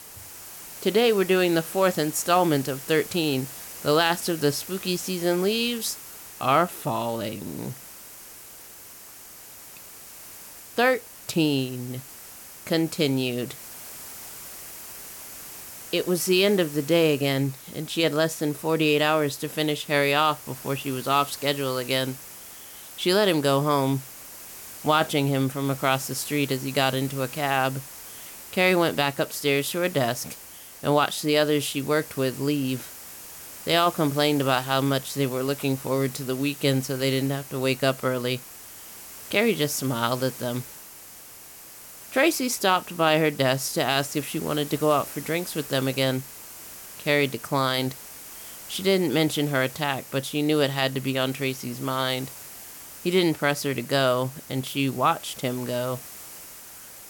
Today we're doing the fourth installment of Thirteen. The last of the spooky season leaves are falling. Thirteen continued. It was the end of the day again, and she had less than forty eight hours to finish Harry off before she was off schedule again. She let him go home. Watching him from across the street as he got into a cab, Carrie went back upstairs to her desk and watched the others she worked with leave. They all complained about how much they were looking forward to the weekend so they didn't have to wake up early. Carrie just smiled at them. Tracy stopped by her desk to ask if she wanted to go out for drinks with them again. Carrie declined. She didn't mention her attack, but she knew it had to be on Tracy's mind. He didn't press her to go and she watched him go.